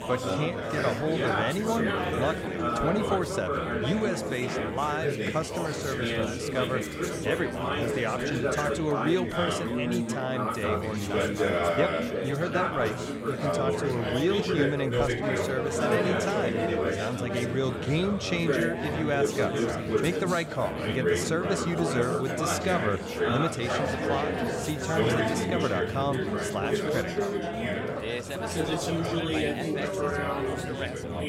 but can't get a hold of anyone? Luckily, with 24-7 U.S.-based live customer service from Discover, everyone has the option to talk to a real person anytime, day or night. Yep, you heard that right. You can talk to a real human in customer service at any time. Sounds like a real game changer if you ask us. Make the right call and get the service you deserve with Discover. Limitations apply. See terms at discover.com/slash credit card. This episode is supported by FX's Welcome to Wrexham.